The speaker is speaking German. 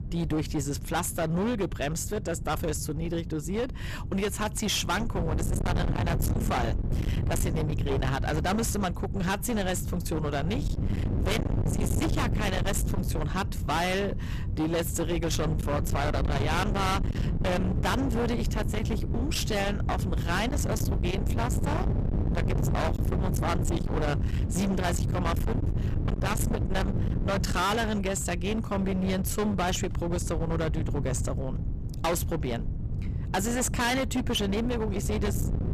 die durch dieses Pflaster Null gebremst wird, das dafür ist zu niedrig dosiert. Und jetzt hat sie Schwankungen und es ist dann ein reiner Zufall, dass sie eine Migräne hat. Also da müsste man gucken, hat sie eine Restfunktion oder nicht? Wenn sie sicher keine Restfunktion hat, weil die letzte Regel schon vor zwei oder drei Jahren war, ähm, dann würde ich tatsächlich umstellen auf ein reines Östrogenpflaster. Da gibt es auch 25 oder 37,5 und das mit einem neutraleren Gestagen kombinieren, zum Beispiel Progesteron oder Dydrogesteron. Ausprobieren. Also, es ist keine typische Nebenwirkung, ich sehe das